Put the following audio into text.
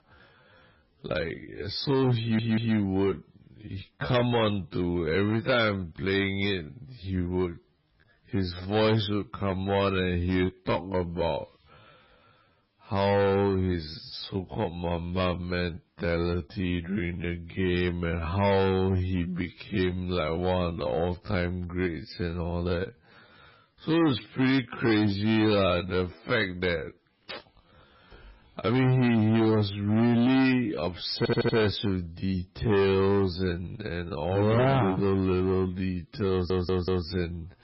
Like so, he would come on to every time I'm playing it. He would his voice would come on and he would talk about how his so called Mamba mentality during the game and how he became like one of the all time greats and all that. So it's pretty crazy, like the fact that I mean he, he was really obsessed with details and, and all yeah. the little little details and